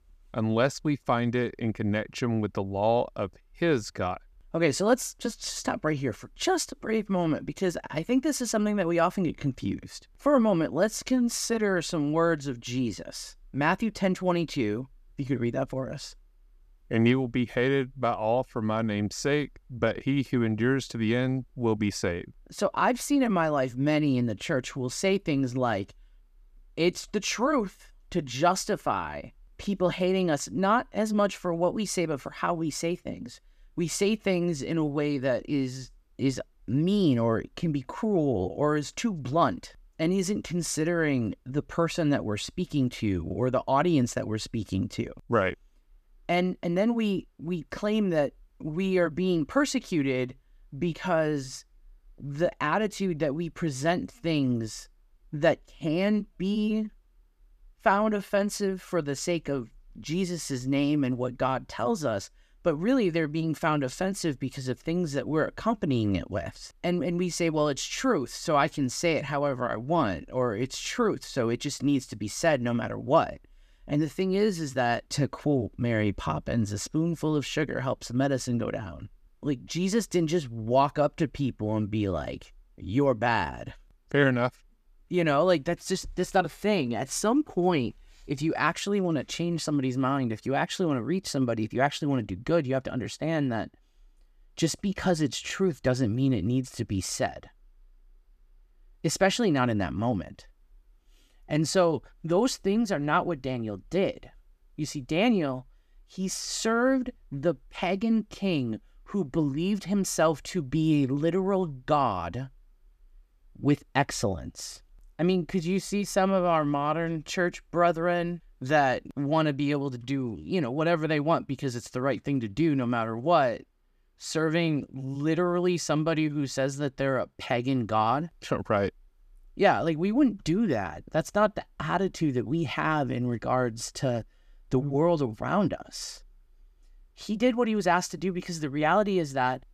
unless we find it in connection with the law of his God okay so let's just stop right here for just a brief moment because i think this is something that we often get confused for a moment let's consider some words of jesus matthew ten twenty two if you could read that for us. and you will be hated by all for my name's sake but he who endures to the end will be saved so i've seen in my life many in the church who will say things like it's the truth to justify people hating us not as much for what we say but for how we say things we say things in a way that is is mean or can be cruel or is too blunt and isn't considering the person that we're speaking to or the audience that we're speaking to right and and then we we claim that we are being persecuted because the attitude that we present things that can be found offensive for the sake of Jesus' name and what God tells us but really, they're being found offensive because of things that we're accompanying it with. and and we say, well, it's truth, so I can say it however I want, or it's truth, so it just needs to be said no matter what. And the thing is, is that to quote Mary Poppins, a spoonful of sugar helps the medicine go down. Like Jesus didn't just walk up to people and be like, "You're bad. Fair enough. You know, like that's just that's not a thing. At some point, if you actually want to change somebody's mind, if you actually want to reach somebody, if you actually want to do good, you have to understand that just because it's truth doesn't mean it needs to be said, especially not in that moment. And so those things are not what Daniel did. You see, Daniel, he served the pagan king who believed himself to be a literal God with excellence. I mean could you see some of our modern church brethren that want to be able to do you know whatever they want because it's the right thing to do no matter what serving literally somebody who says that they're a pagan god so right yeah like we wouldn't do that that's not the attitude that we have in regards to the world around us he did what he was asked to do because the reality is that